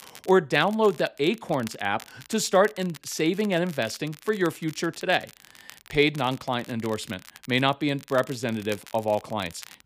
or download the Acorns app to start investing. In saving and investing for your future today. Paid non-client endorsement may not be representative of all clients.